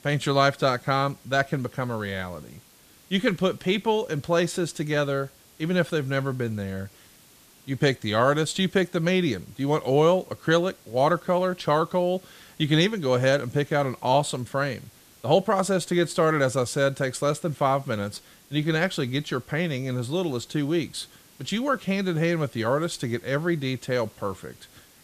PaintYourLife.com, that can become a reality. You can put people and places together, even if they've never been there. You pick the artist. You pick the medium. Do you want oil, acrylic, watercolor, charcoal? You can even go ahead and pick out an awesome frame. The whole process to get started, as I said, takes less than five minutes, and you can actually get your painting in as little as two weeks. But you work hand in hand with the artist to get every detail perfect.